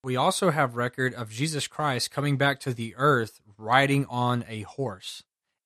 We also have record of Jesus Christ coming back to the earth riding on a horse.